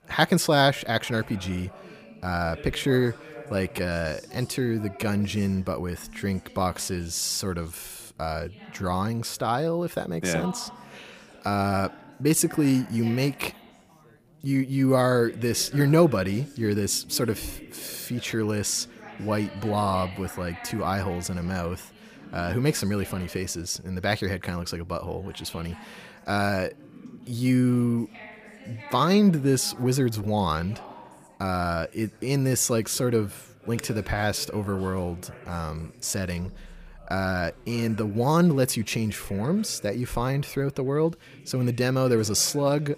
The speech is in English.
hack and slash action RPG. Uh, picture like uh, Enter the Gungeon, but with drink boxes sort of uh, drawing style. If that makes yeah. sense. Uh, basically, you make you you are this you're nobody. You're this sort of f- featureless white blob with like two eye holes and a mouth uh, who makes some really funny faces. In the back, of your head kind of looks like a butthole, which is funny. Uh, you find this wizard's wand uh, it, in this like sort of link to the past overworld um, setting. Uh, and the wand lets you change forms that you find throughout the world. So in the demo, there was a slug,